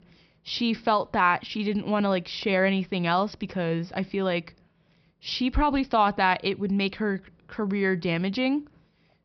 she felt that she didn't want to like share anything else because I feel like she probably thought that it would make her career damaging.